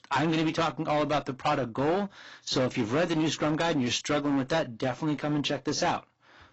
i'm going to be talking all about the product goal so if you've read the new scrum guide and you're struggling with that definitely come and check this out